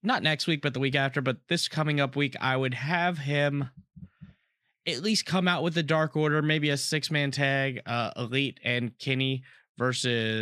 not next week, but the week after. But this coming up week, I would have him at least come out with the dark order maybe a six man tag uh, elite and kenny